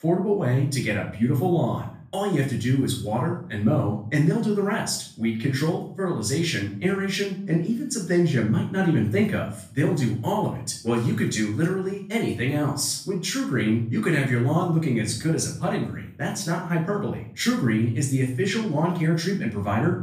way to get a beautiful lawn all you have to do is water and mow and they'll do the rest weed control fertilization aeration and even some things you might not even think of they'll do all of it while well, you can do literally anything else with truegreen you can have your lawn looking as good as a putting green that's not hyperbole True Green is the official lawn care treatment provider